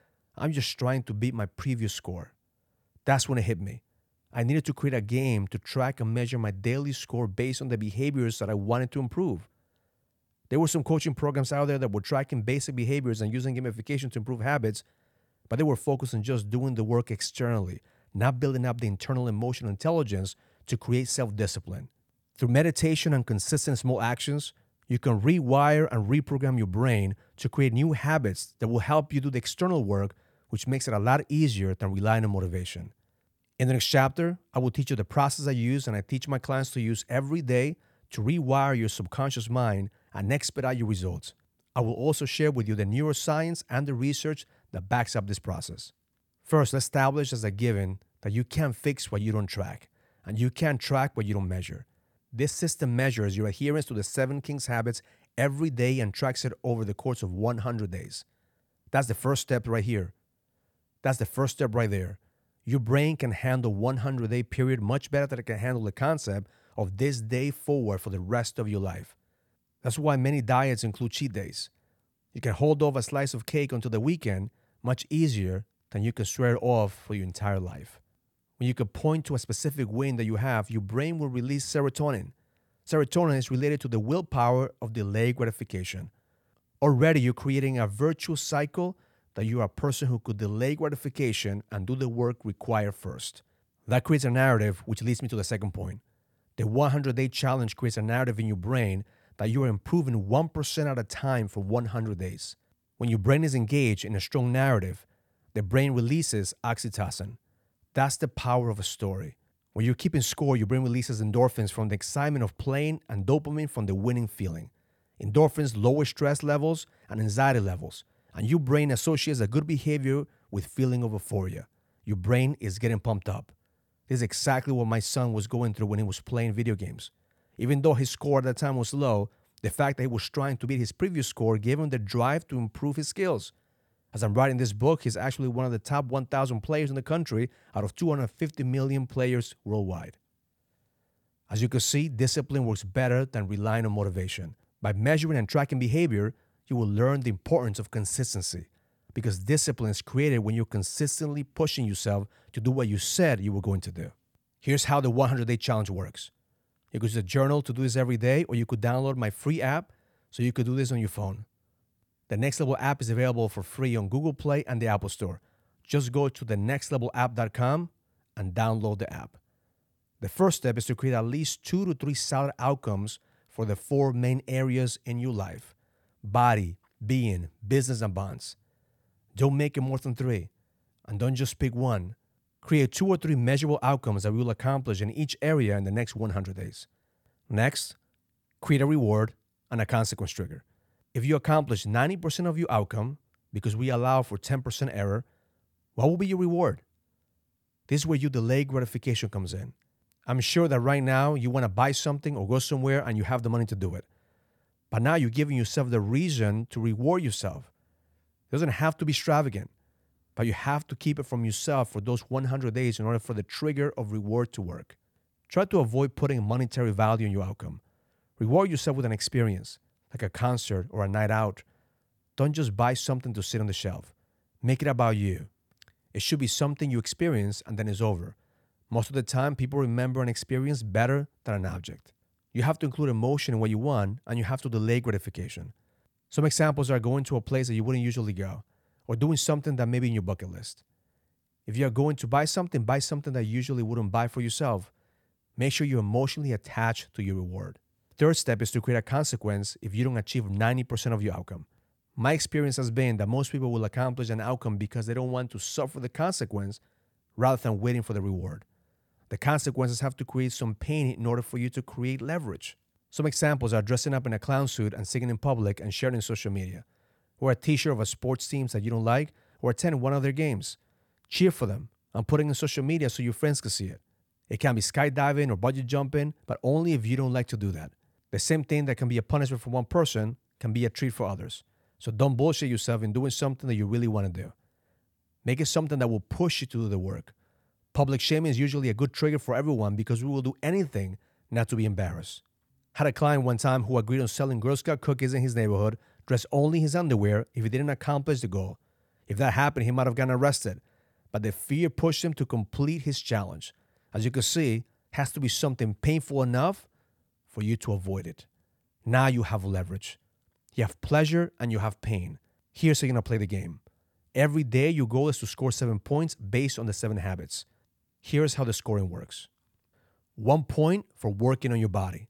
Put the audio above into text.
i'm just trying to beat my previous score that's when it hit me i needed to create a game to track and measure my daily score based on the behaviors that i wanted to improve there were some coaching programs out there that were tracking basic behaviors and using gamification to improve habits but they were focused on just doing the work externally not building up the internal emotional intelligence to create self discipline. Through meditation and consistent small actions, you can rewire and reprogram your brain to create new habits that will help you do the external work, which makes it a lot easier than relying on motivation. In the next chapter, I will teach you the process I use and I teach my clients to use every day to rewire your subconscious mind and expedite your results. I will also share with you the neuroscience and the research that backs up this process first establish as a given that you can't fix what you don't track and you can't track what you don't measure this system measures your adherence to the seven king's habits every day and tracks it over the course of 100 days that's the first step right here that's the first step right there your brain can handle 100 day period much better than it can handle the concept of this day forward for the rest of your life that's why many diets include cheat days you can hold off a slice of cake until the weekend much easier and you can swear it off for your entire life. When you can point to a specific win that you have, your brain will release serotonin. Serotonin is related to the willpower of delayed gratification. Already, you're creating a virtuous cycle that you are a person who could delay gratification and do the work required first. That creates a narrative, which leads me to the second point. The 100 day challenge creates a narrative in your brain that you are improving 1% at a time for 100 days. When your brain is engaged in a strong narrative, the brain releases oxytocin. That's the power of a story. When you're keeping score, your brain releases endorphins from the excitement of playing and dopamine from the winning feeling. Endorphins lower stress levels and anxiety levels, and your brain associates a good behavior with feeling of euphoria. Your brain is getting pumped up. This is exactly what my son was going through when he was playing video games. Even though his score at that time was low, the fact that he was trying to beat his previous score gave him the drive to improve his skills. As I'm writing this book, he's actually one of the top 1,000 players in the country out of 250 million players worldwide. As you can see, discipline works better than relying on motivation. By measuring and tracking behavior, you will learn the importance of consistency because discipline is created when you're consistently pushing yourself to do what you said you were going to do. Here's how the 100 day challenge works you could use a journal to do this every day, or you could download my free app so you could do this on your phone. The Next Level app is available for free on Google Play and the Apple Store. Just go to thenextlevelapp.com and download the app. The first step is to create at least two to three solid outcomes for the four main areas in your life body, being, business, and bonds. Don't make it more than three, and don't just pick one. Create two or three measurable outcomes that we will accomplish in each area in the next 100 days. Next, create a reward and a consequence trigger. If you accomplish 90% of your outcome because we allow for 10% error, what will be your reward? This is where your delay gratification comes in. I'm sure that right now you want to buy something or go somewhere and you have the money to do it. But now you're giving yourself the reason to reward yourself. It doesn't have to be extravagant, but you have to keep it from yourself for those 100 days in order for the trigger of reward to work. Try to avoid putting monetary value in your outcome, reward yourself with an experience. Like a concert or a night out, don't just buy something to sit on the shelf. Make it about you. It should be something you experience and then it's over. Most of the time, people remember an experience better than an object. You have to include emotion in what you want and you have to delay gratification. Some examples are going to a place that you wouldn't usually go or doing something that may be in your bucket list. If you are going to buy something, buy something that you usually wouldn't buy for yourself. Make sure you're emotionally attached to your reward. Third step is to create a consequence if you don't achieve 90% of your outcome. My experience has been that most people will accomplish an outcome because they don't want to suffer the consequence rather than waiting for the reward. The consequences have to create some pain in order for you to create leverage. Some examples are dressing up in a clown suit and singing in public and sharing in social media. Or a t-shirt of a sports team that you don't like or attending one of their games. Cheer for them and putting in social media so your friends can see it. It can be skydiving or budget jumping, but only if you don't like to do that. The same thing that can be a punishment for one person can be a treat for others. So don't bullshit yourself in doing something that you really want to do. Make it something that will push you to do the work. Public shaming is usually a good trigger for everyone because we will do anything not to be embarrassed. I had a client one time who agreed on selling Girl Scout cookies in his neighborhood, dressed only in his underwear if he didn't accomplish the goal. If that happened, he might have gotten arrested. But the fear pushed him to complete his challenge. As you can see, it has to be something painful enough. For you to avoid it. Now you have leverage. You have pleasure and you have pain. Here's how you're gonna play the game. Every day your goal is to score seven points based on the seven habits. Here's how the scoring works: one point for working on your body.